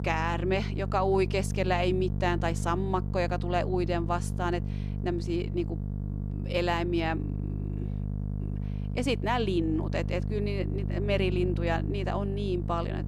käärme, joka ui keskellä, ei mitään, tai sammakko, joka tulee uiden vastaan, että niinku eläimiä ja sitten nämä linnut, että et kyllä niitä merilintuja, niitä on niin paljon,